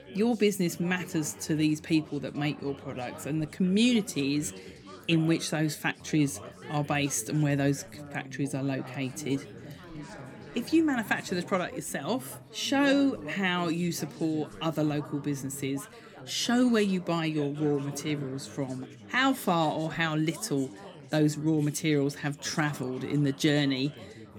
your business matters to these people that make your products and the communities in which those factories are based and where those factories are located. If you manufacture this product yourself, show how you support other local businesses. Show where you buy your raw materials from, how far or how little those raw materials have travelled in the journey